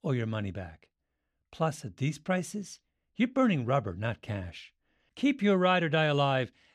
or your money back. Plus, at these prices, you're burning rubber, not cash. Keep your ride or die alive